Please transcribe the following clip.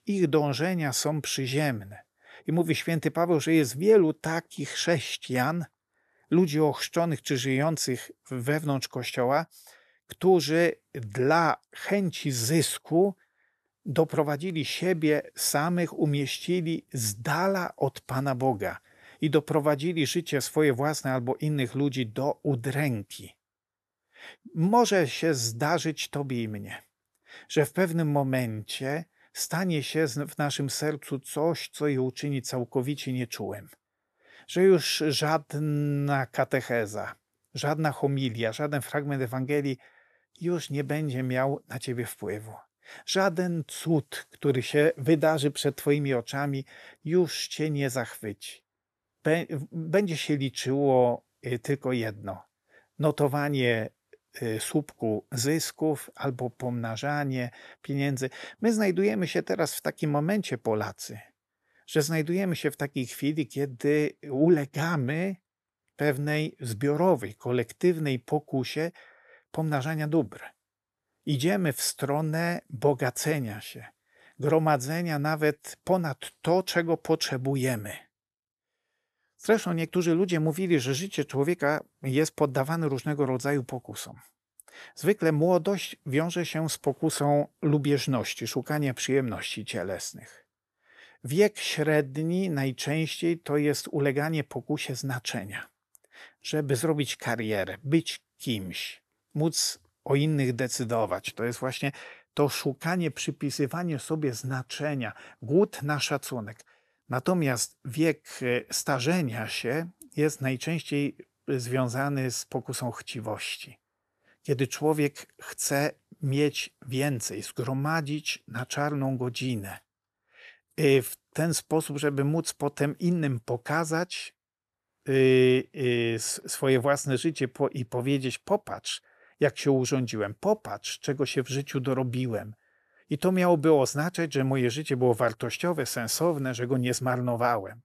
Ich dążenia są przyziemne. I mówi Święty Paweł, że jest wielu takich chrześcijan, ludzi ochrzczonych czy żyjących wewnątrz Kościoła, którzy dla chęci zysku doprowadzili siebie samych, umieścili z dala od Pana Boga i doprowadzili życie swoje własne albo innych ludzi do udręki może się zdarzyć tobie i mnie że w pewnym momencie stanie się w naszym sercu coś co już uczyni całkowicie nieczułym że już żadna katecheza żadna homilia żaden fragment ewangelii już nie będzie miał na ciebie wpływu żaden cud który się wydarzy przed twoimi oczami już cię nie zachwyci będzie się liczyło tylko jedno notowanie Słupku zysków albo pomnażanie pieniędzy. My znajdujemy się teraz w takim momencie, Polacy, że znajdujemy się w takiej chwili, kiedy ulegamy pewnej zbiorowej, kolektywnej pokusie pomnażania dóbr. Idziemy w stronę bogacenia się, gromadzenia nawet ponad to, czego potrzebujemy. Zresztą, niektórzy ludzie mówili, że życie człowieka jest poddawane różnego rodzaju pokusom. Zwykle młodość wiąże się z pokusą lubieżności, szukanie przyjemności cielesnych. Wiek średni najczęściej to jest uleganie pokusie znaczenia. Żeby zrobić karierę, być kimś, móc o innych decydować, to jest właśnie to szukanie, przypisywanie sobie znaczenia głód na szacunek. Natomiast wiek starzenia się jest najczęściej związany z pokusą chciwości, kiedy człowiek chce mieć więcej, zgromadzić na czarną godzinę, w ten sposób, żeby móc potem innym pokazać swoje własne życie i powiedzieć popatrz, jak się urządziłem, popatrz, czego się w życiu dorobiłem. I to miałoby oznaczać, że moje życie było wartościowe, sensowne, że go nie zmarnowałem.